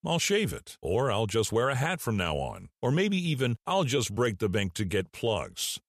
i'll shave it or i'll just wear a hat from now on or maybe even i'll just break the bank to get plugs